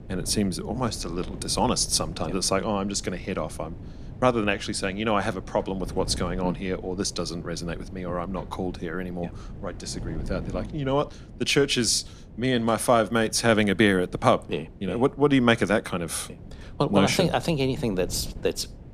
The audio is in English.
and it seems almost a little dishonest sometimes yeah. it's like oh I'm just gonna head off I'm Rather than actually saying, you know, I have a problem with what's going on mm-hmm. here, or this doesn't resonate with me, or I'm not called here anymore, yeah. or I disagree with that. They're like, mm-hmm. you know what? The church is me and my five mates having a beer at the pub. Yeah. You know, yeah. what, what do you make of that kind of? Yeah. Well, I think, I think anything that's, that's